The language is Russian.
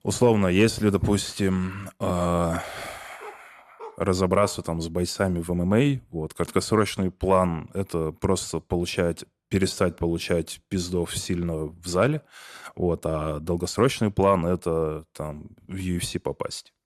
условно если допустим разобраться там с бойцами в ММА, вот краткосрочный план это просто получать перестать получать пиздов сильно в зале, вот, а долгосрочный план — это там в UFC